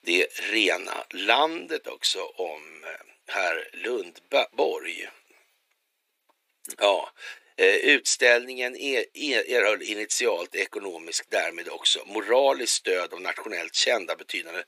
Det rena landet också om herr Lundborg. ja Eh, utställningen er, er, erhöll initialt ekonomiskt därmed också moraliskt stöd av nationellt kända betydande